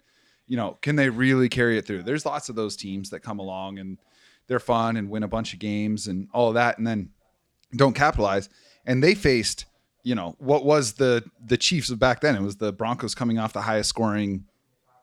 you know can they really carry it through there's lots of those teams that come along and they're fun and win a bunch of games and all of that and then don't capitalize and they faced you know what was the the Chiefs back then it was the Broncos coming off the highest scoring